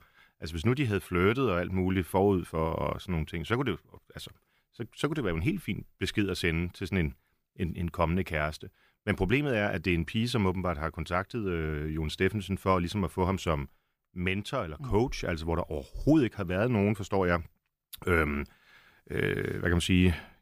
Altså hvis nu de havde flyttet og alt muligt forud for og sådan nogle ting, så kunne det altså, så, så kunne det være en helt fin besked at sende til sådan en, en, en kommende kæreste. Men problemet er, at det er en pige, som åbenbart har kontaktet øh, Jon Steffensen for ligesom at få ham som mentor eller coach, mm. altså hvor der overhovedet ikke har været nogen, forstår jeg, øh, øh, hvad kan man sige,